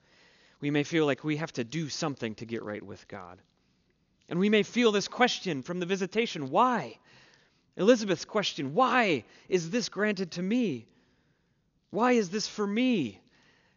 We may feel like we have to do something to get right with God. And we may feel this question from the visitation why? Elizabeth's question why is this granted to me? Why is this for me